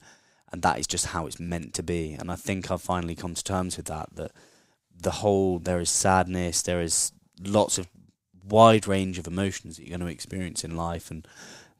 and that is just how it's meant to be. And I think I've finally come to terms with that: that the whole there is sadness, there is lots of wide range of emotions that you're going to experience in life, and